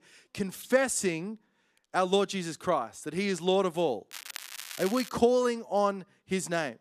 confessing our Lord Jesus Christ, that He is Lord of all. Are we calling on His